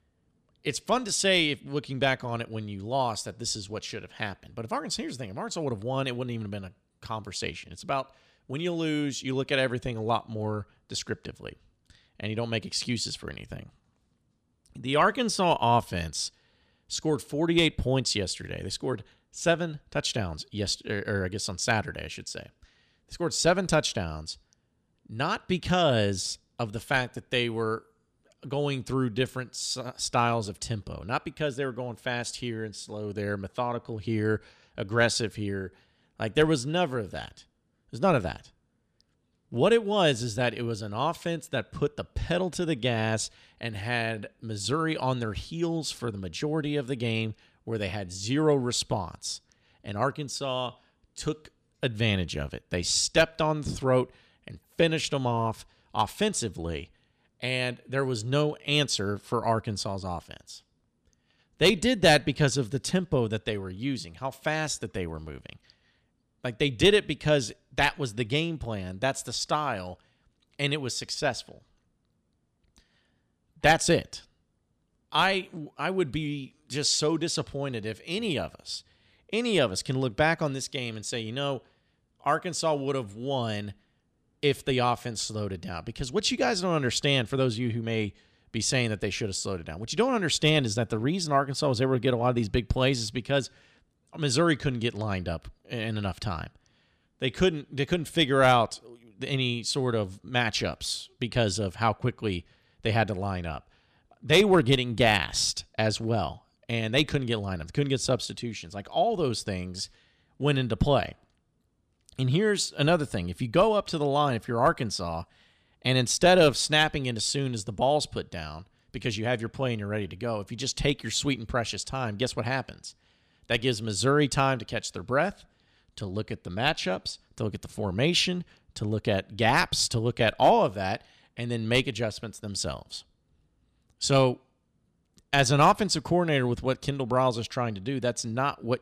It's fun to say, if looking back on it when you lost, that this is what should have happened. But if Arkansas here's the thing, if Arkansas would have won, it wouldn't even have been a conversation. It's about when you lose, you look at everything a lot more descriptively and you don't make excuses for anything. The Arkansas offense scored 48 points yesterday. They scored seven touchdowns yesterday, or I guess on Saturday, I should say. They scored seven touchdowns not because of the fact that they were going through different styles of tempo, not because they were going fast here and slow there, methodical here, aggressive here. Like, there was never that there's none of that what it was is that it was an offense that put the pedal to the gas and had missouri on their heels for the majority of the game where they had zero response and arkansas took advantage of it they stepped on the throat and finished them off offensively and there was no answer for arkansas's offense they did that because of the tempo that they were using how fast that they were moving like they did it because that was the game plan, that's the style, and it was successful. That's it. I I would be just so disappointed if any of us, any of us can look back on this game and say, you know, Arkansas would have won if the offense slowed it down. Because what you guys don't understand, for those of you who may be saying that they should have slowed it down, what you don't understand is that the reason Arkansas was able to get a lot of these big plays is because. Missouri couldn't get lined up in enough time. They couldn't They couldn't figure out any sort of matchups because of how quickly they had to line up. They were getting gassed as well, and they couldn't get lined up. They couldn't get substitutions. Like all those things went into play. And here's another thing if you go up to the line, if you're Arkansas, and instead of snapping in as soon as the ball's put down because you have your play and you're ready to go, if you just take your sweet and precious time, guess what happens? That gives Missouri time to catch their breath, to look at the matchups, to look at the formation, to look at gaps, to look at all of that, and then make adjustments themselves. So, as an offensive coordinator with what Kendall Browse is trying to do, that's not